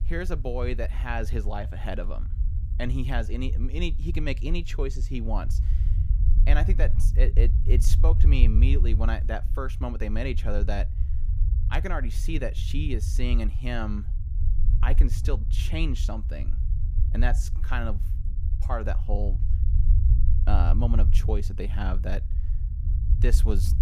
here's a boy that has his life ahead of him and he has any any he can make any choices he wants and i think that it, it it spoke to me immediately when i that first moment they met each other that I can already see that she is seeing in him. I can still change something, and that's kind of part of that whole uh, moment of choice that they have. That this was